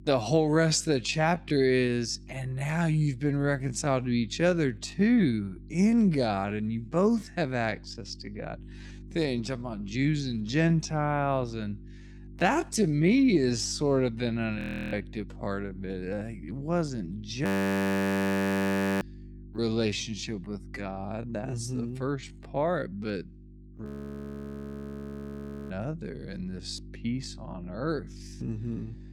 The whole rest of the chapter is, and now you've been reconciled to each other too in God, and you both have access to God. They talk about Jews and Gentiles, and that to me is sort of an unexpected part of it. Like it wasn't just relationship with God; that's mm-hmm. the first part, but relationship another and this peace on earth,